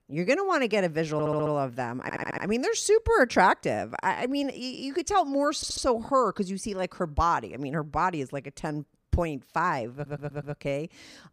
you're gonna want to get a visual of them i mean they're super attractive i, I mean y- you could tell more so her because you see like her body i mean her body is like a 10.5 okay